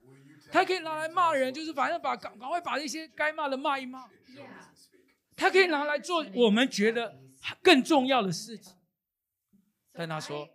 他可以拿来骂人，就是反正把赶快把那些该骂的骂一骂。他可以拿来做我们觉得更重要的事情，但他说